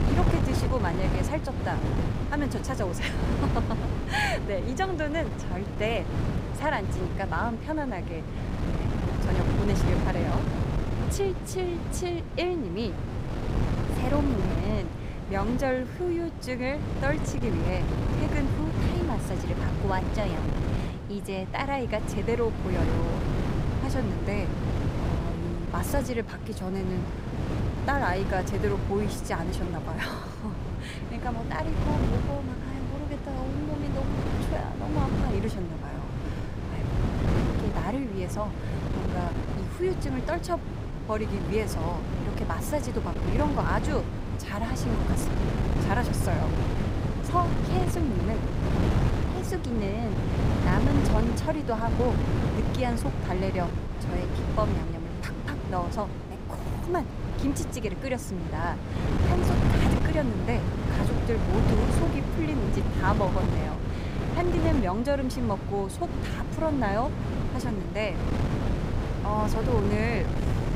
이렇게 드시고 만약에 살 쪘다. 하면 저 찾아오세요. 네, 이 정도는 절대 살안 찌니까 마음 편안하게 네 저녁 보내시길 바래요. 7 7 7 1님이 세로미는 명절 후유증을 떨치기 위해 퇴근 후 타이 마사지를 받고 왔죠 영. 이제 딸 아이가 제대로 보여요 하셨는데 아이 마사지를 받기 전에는 딸 아이가 제대로 보이시지 않으셨나 봐요. 그러니까, 뭐, 딸이고, 뭐고, 막, 아유, 모르겠다. 온몸이 너무 녹초야, 너무 아파, 이러셨나봐요. 아이고, 그래. 이게 나를 위해서, 뭔가, 이 후유증을 떨쳐버리기 위해서, 이렇게 마사지도 받고, 이런 거 아주 잘 하신 것 같습니다. 잘 하셨어요. 서해숙님은, 해숙이는 남은 전 처리도 하고, 느끼한 속 달래려, 저의 비법 양념을 팍팍 넣어서, 매콤한, 김치찌개를 끓였습니다. 한솥 가득 끓였는데 가족들 모두 속이 풀리는지 다 먹었네요. 한디는 명절 음식 먹고 속다 풀었나요? 하셨는데 어, 저도 오늘